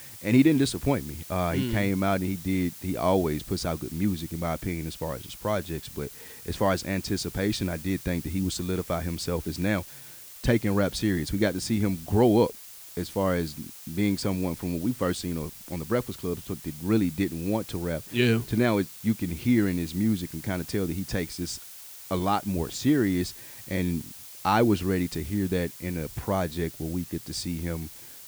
and he didn't disappoint me. uh He mm. came out and he did, he always puts out good music, in my opinion, as far as his projects. But as far as anticipation, I did think that he would solidify himself as now taking rap serious. We got to see him grow up as far as being someone from what we first seen on the Breakfast Club, so they really didn't want to rap. Yeah. To now, it's, you can hear in his music and kind of tell that he takes this. A lot more serious, and I was ready to hear that in a project where we get to see him